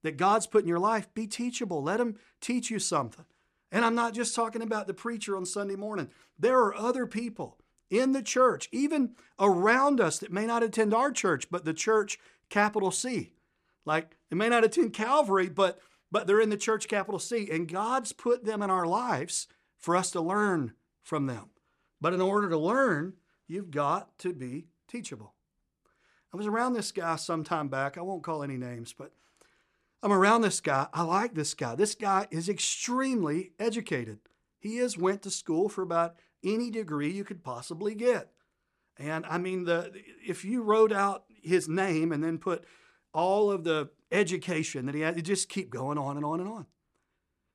that God's put in your life be teachable let him teach you something. And I'm not just talking about the preacher on Sunday morning. There are other people in the church, even around us that may not attend our church, but the church capital C. Like they may not attend Calvary, but but they're in the church capital C and God's put them in our lives for us to learn from them. But in order to learn, you've got to be teachable. I was around this guy some time back. I won't call any names, but i'm around this guy i like this guy this guy is extremely educated he has went to school for about any degree you could possibly get and i mean the if you wrote out his name and then put all of the education that he had to just keep going on and on and on